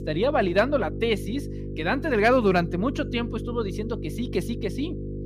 validando la tesis que Dante Delgado durante mucho tiempo estuvo diciendo que sí, que sí, que sí.